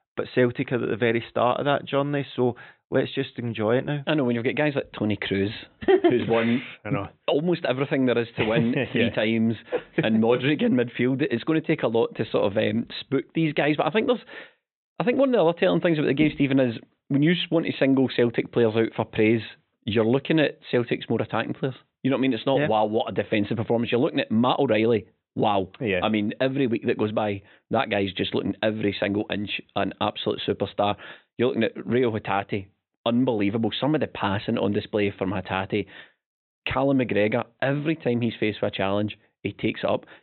But Celtic are at the very start of that journey. So let's just enjoy it now. I know when you've got guys like Tony Cruz, who's won I know. almost everything there is to win yeah. three times, and Modric in midfield, it's going to take a lot to sort of um, spook these guys. But I think there's. I think one of the other telling things about the game, Stephen, is when you just want to single Celtic players out for praise, you're looking at Celtic's more attacking players. You know what I mean? It's not, yeah. wow, what a defensive performance. You're looking at Matt O'Reilly, wow. Yeah. I mean, every week that goes by, that guy's just looking every single inch an absolute superstar. You're looking at Rio Hatati, unbelievable. Some of the passing on display from Hatati. Callum McGregor, every time he's faced with a challenge, he takes it up.